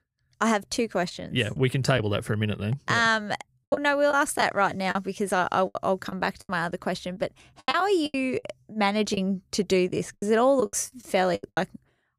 I have two questions. Yeah, we can table that for a minute then. Yeah. Um, well, no, we'll ask that right now because I, I, I'll come back to my other question. But how are you managing to do this? Because it all looks fairly like,